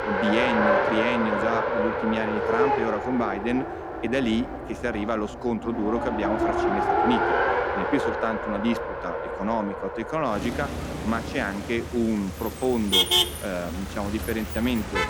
biennio, triennio, già negli ultimi anni di Trump e ora con Biden e da lì che si arriva allo scontro duro che abbiamo fra Cina e Stati Uniti. Non è più soltanto una disputa economica o tecnologica, ma c'è anche un profondo... Diciamo differenziamento